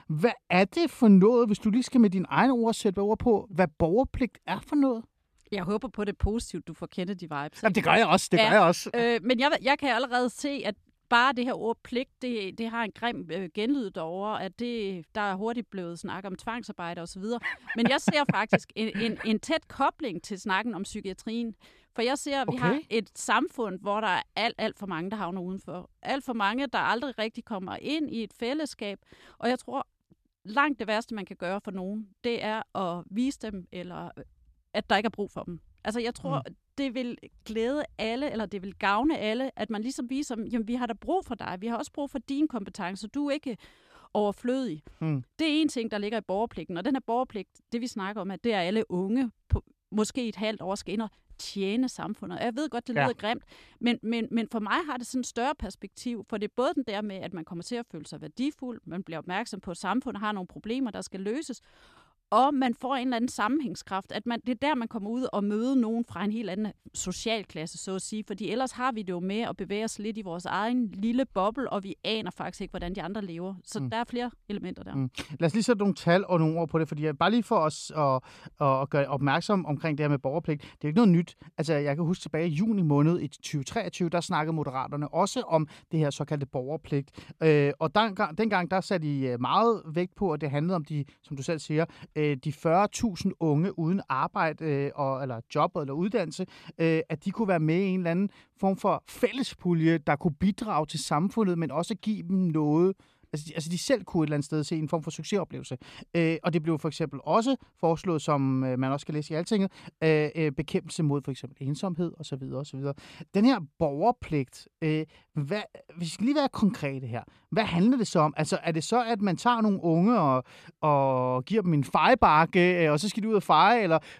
hvad er det for noget, hvis du lige skal med din egne ord sætte over på, hvad borgerpligt er for noget? Jeg håber på at det positive, du får, Kennedy-vibes. Ikke? Jamen, det gør jeg også, det gør ja, jeg også. Øh, men jeg, jeg kan allerede se, at Bare det her ord pligt, det, det har en grim øh, genlyd over, at det, der er hurtigt blevet snakket om tvangsarbejde osv. Men jeg ser faktisk en, en, en tæt kobling til snakken om psykiatrien. For jeg ser, at vi okay. har et samfund, hvor der er alt, alt for mange, der havner udenfor. Alt for mange, der aldrig rigtig kommer ind i et fællesskab. Og jeg tror, langt det værste, man kan gøre for nogen, det er at vise dem, eller at der ikke er brug for dem. Altså, jeg tror, hmm. det vil glæde alle, eller det vil gavne alle, at man ligesom viser, jamen, vi har da brug for dig, vi har også brug for din kompetence, så du er ikke overflødig. Hmm. Det er en ting, der ligger i borgerpligten, og den her borgerpligt, det vi snakker om, er, at det er alle unge, på, måske et halvt år skal ind og tjene samfundet. Jeg ved godt, det ja. lyder grimt, men, men, men, for mig har det sådan et større perspektiv, for det er både den der med, at man kommer til at føle sig værdifuld, man bliver opmærksom på, at samfundet har nogle problemer, der skal løses, og man får en eller anden sammenhængskraft, at man, det er der, man kommer ud og møder nogen fra en helt anden social klasse, så at sige. Fordi ellers har vi det jo med at bevæge os lidt i vores egen lille boble, og vi aner faktisk ikke, hvordan de andre lever. Så mm. der er flere elementer der. Mm. Lad os lige sætte nogle tal og nogle ord på det, fordi jeg, bare lige for os at, at, gøre opmærksom omkring det her med borgerpligt, det er jo ikke noget nyt. Altså, jeg kan huske tilbage i juni måned i 2023, der snakkede moderaterne også om det her såkaldte borgerpligt. Og dengang, der satte de meget vægt på, at det handlede om de, som du selv siger, de 40.000 unge uden arbejde eller job eller uddannelse, at de kunne være med i en eller anden form for fællespulje, der kunne bidrage til samfundet, men også give dem noget Altså de, altså, de selv kunne et eller andet sted se en form for succesoplevelse. Øh, og det blev for eksempel også foreslået, som øh, man også skal læse i altinget, øh, øh, bekæmpelse mod for eksempel ensomhed osv. Den her borgerpligt, øh, hvad, vi skal lige være konkrete her. Hvad handler det så om? Altså, er det så, at man tager nogle unge og, og giver dem en fejbakke, øh, og så skal de ud og fejre, eller